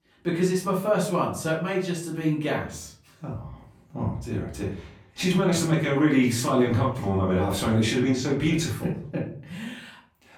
because it's my first one, so it may just have been gas. Oh, oh dear, oh dear. She's managed to make a really slightly uncomfortable moment out of something that should have been so beautiful.